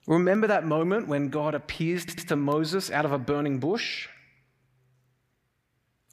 Remember that moment when God appears to Moses out of a burning bush?